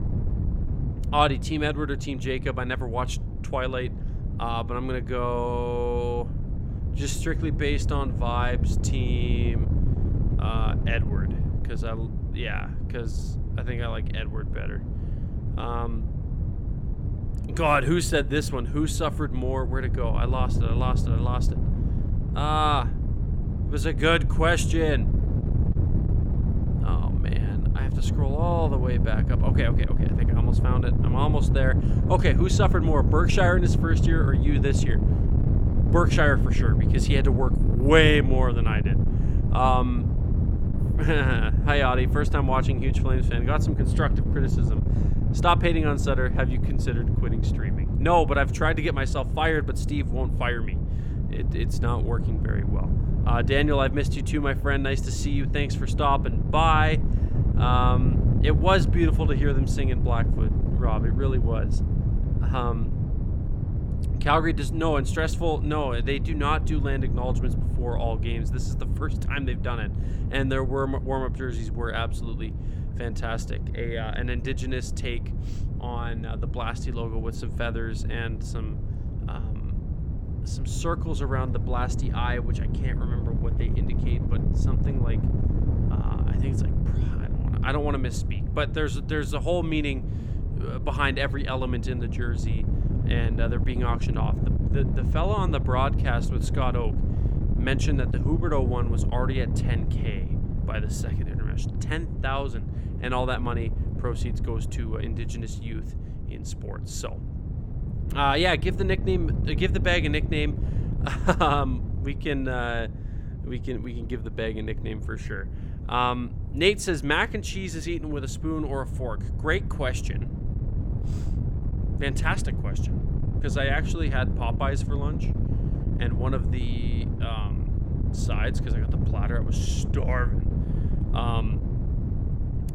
Audie, Team Edward or Team Jacob? I never watched Twilight, uh, but I'm gonna go just strictly based on vibes team, uh, Edward. Cause I, yeah. Cause I think I like Edward better. Um, God, who said this one? Who suffered more? where to go? I lost it. I lost it. I lost it. Ah, uh, it was a good question. Oh man. I have to scroll all the way back up. Okay. Okay. Okay. I think I almost found it. I'm almost there. Okay. Who suffered more Berkshire in his first year or you this year? Berkshire for sure, because he had to work way more than I did. Um, Hi, Audie. First time watching, huge Flames fan. Got some constructive criticism. Stop hating on Sutter. Have you considered quitting streaming? No, but I've tried to get myself fired, but Steve won't fire me. It, it's not working very well. Uh, Daniel, I've missed you too, my friend. Nice to see you. Thanks for stopping by. Um, it was beautiful to hear them sing in Blackfoot, Rob. It really was. Um, Calgary does no, and stressful. No, they do not do land acknowledgments before all games. This is the first time they've done it. And their warm, warm-up jerseys were absolutely fantastic. A uh, an indigenous take on uh, the Blasty logo with some feathers and some um, some circles around the Blasty eye which I can't remember what they indicate, but something like uh, I think it's like I don't want to I don't want to misspeak, but there's there's a whole meaning behind every element in the jersey. And uh, they're being auctioned off. The, the, the fellow on the broadcast with Scott Oak mentioned that the Huberto one was already at 10 K by the second international 10,000 and all that money proceeds goes to uh, indigenous youth in sports. So uh, yeah, give the nickname, uh, give the bag a nickname. Um, we can, uh, we can, we can give the bag a nickname for sure. Um, Nate says mac and cheese is eaten with a spoon or a fork. Great question fantastic question because I actually had Popeyes for lunch and one of the um, sides because I got the platter I was starving um,